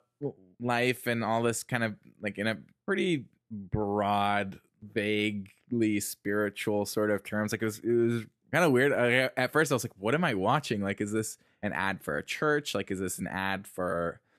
life and all this kind of like in a pretty broad, vaguely spiritual sort of terms. Like it was it was kind of weird. At first I was like, what am I watching? Like, is this an ad for a church? Like is this an ad for